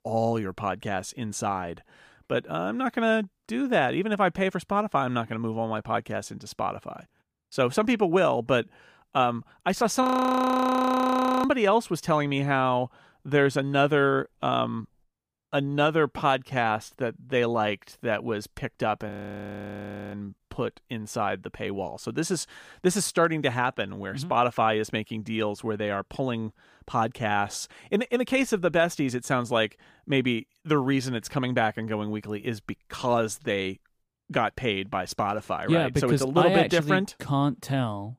all your podcasts inside but uh, i'm not going to do that even if i pay for spotify i'm not going to move all my podcasts into spotify so some people will but um, i saw somebody else was telling me how there's another um, another podcast that they liked that was picked up and put inside the paywall so this is this is starting to happen where mm-hmm. spotify is making deals where they are pulling podcasts in, in the case of the besties it sounds like maybe the reason it's coming back and going weekly is because they got paid by spotify yeah, right because so it's a little I bit different can't tell